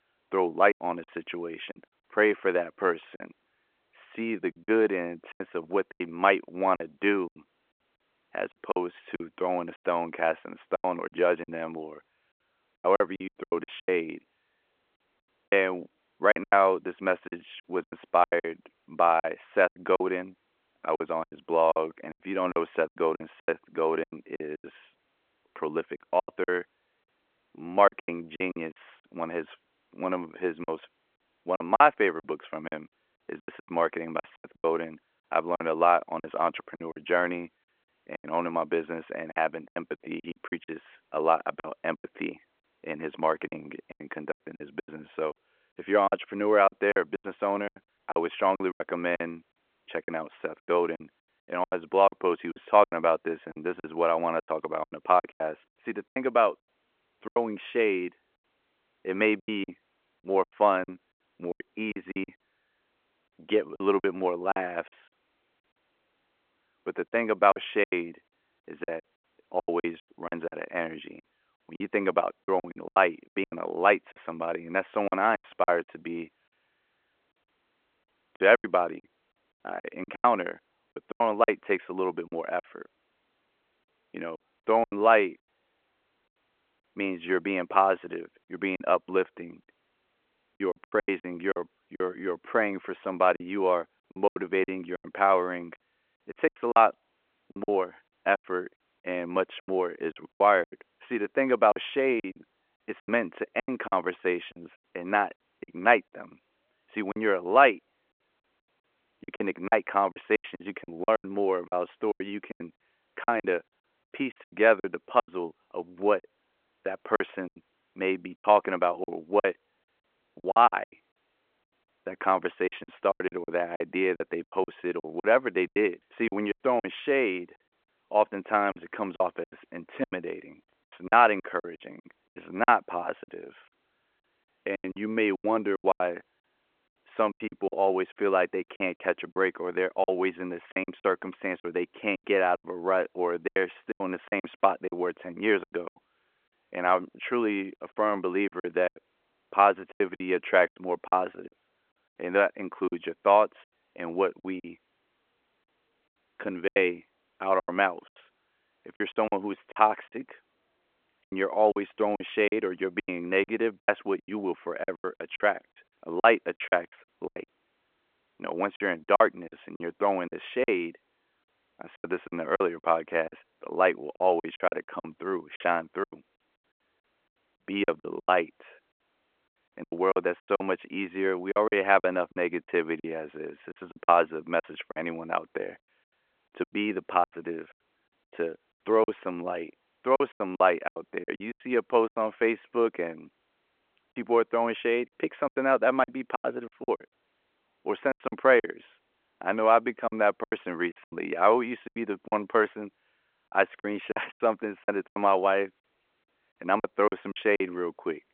throw light on a situation, pray for that person, see the good and intense of what they might want to do as opposed to throwing a stone, casting a stone, or judging them, or however you throw the shade. And right now this message was inspired by Seth Godin. I was on his blog. And if you don't know Seth Godin, Seth Godin is a prolific author, marketing genius. One of, his, one of his most, one of my favorite books from him is this is marketing by Seth Godin. I've learned a lot on his entrepreneur journey and owning my business and having empathy. He preaches a lot about empathy in his marketing and conducting his business, so if you're an entrepreneur out there, a business owner, I would strongly recommend checking out Seth Godin and all his blog posts. He was talking about this, and this is what I want to talk about on the podcast. See, the thing about throwing shade, it may be more fun, more easy, get a little bit more laughs, but the thing about shade is that it always runs out of energy when you think about throwing light being a light to somebody and that's someone i inspire to be to everybody i encounter but throwing light takes a little bit more effort you know throwing light means you're being positive you're being uplifting you're praising you're you're, you're praying for somebody you are motivating you're empowering it takes a lot more effort and much more is required See, the thing about shade, it's meant to end conversations and not ignite them. See, when you're a light, you can ignite conversations. you can learn more about a story. You can kind of piece together the puzzle of what that person may be talking about, or what why that conversation started or that idea that they posted or whatever they did. See, when you're throwing shade, oftentimes it comes off as intimidating it's not encouraging. it's not positive. and you may wonder why some people always feel like they can't catch a break or they're always in the same circumstance or they can't get out of a rut or they're still in the same spot they were 10 years ago. and i'm truly a firm believer that positivity attracts more positive. and that includes your thoughts and what we convey out our mouths. if you're someone who's toxic, and you're always throwing shade or you're being negative that's what you will forever attract a light attracts light you now once you're in darkness and you're throwing the shade i said this in the earlier podcast the light will always try to come through shine through be of the light in a world that's so much easier we already have enough negativity as is this is a positive message for anyone out there to be the positive to throw some light Throw some light out there. You see a post on Facebook and people are throwing shade. Pick something out that might be positive for it, or send some prayers. I know I have become that person recently. I used to be the one person. I screenshot something, send it to my wife, and I'ma throw some shade real quick.